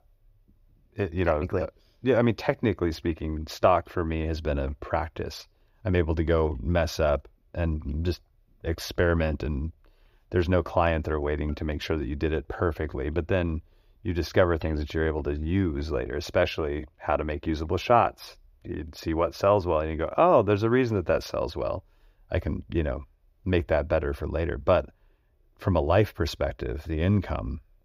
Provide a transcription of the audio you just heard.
it, you know uh, yeah i mean technically speaking stock for me has been a practice i'm able to go mess up and just experiment and there's no client there waiting to make sure that you did it perfectly but then you discover things that you're able to use later especially how to make usable shots you'd see what sells well and you go oh there's a reason that that sells well i can you know make that better for later but from a life perspective the income